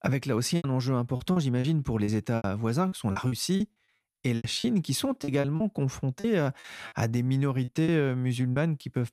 Avec là aussi un enjeu important, j'imagine, pour les États voisins, que sont la Russie. Et la Chine, qui sont également confrontées à, à des minorités musulmanes qui